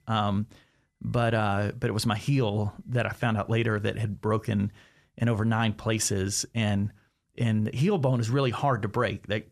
um, but uh, but it was my heel that I found out later that had broken in over nine places. And and heel bone is really hard to break. That